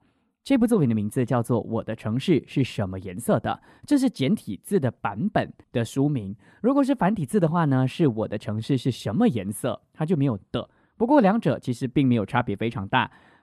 。这部作品的名字叫做《我的城市是什么颜色的》，这是简体字的版本的书名。如果是繁体字的话呢，是《我的城市是什么颜色》，它就没有的。不过两者其实并没有差别非常大